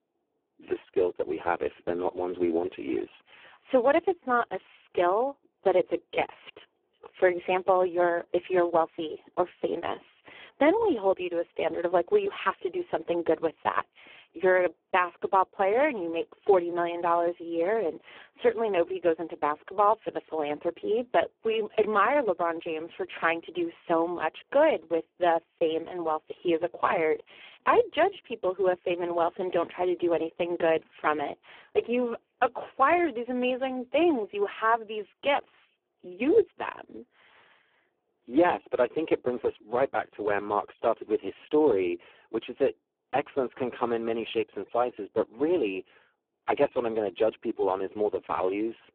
the skills that we have if they're not ones we want to use. So what if it's not a skill, but it's a gift? For example, you're, if you're wealthy or famous, then we hold you to a standard of like, well, you have to do something good with that. You're a basketball player and you make $40 million a year. And certainly nobody goes into basketball for the philanthropy, but we admire LeBron James for trying to do so much good with the fame and wealth that he has acquired. I judge people who have fame and wealth and don't try to do anything good from it. Like, you've acquired these amazing things, you have these gifts. Use them. Yes, but I think it brings us right back to where Mark started with his story, which is that excellence can come in many shapes and sizes. But really, I guess what I'm going to judge people on is more the values